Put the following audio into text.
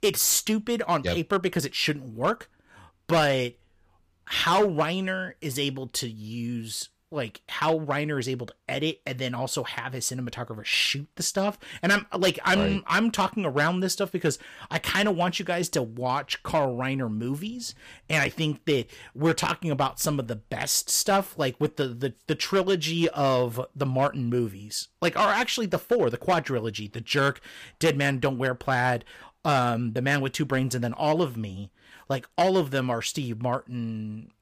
it's stupid on yep. paper because it shouldn't work but how reiner is able to use like how Reiner is able to edit and then also have his cinematographer shoot the stuff. And I'm like, I'm right. I'm talking around this stuff because I kinda want you guys to watch Carl Reiner movies. And I think that we're talking about some of the best stuff. Like with the the the trilogy of the Martin movies. Like are actually the four the quadrilogy, The Jerk, Dead Man Don't Wear Plaid, um, The Man with Two Brains and then all of me. Like all of them are Steve Martin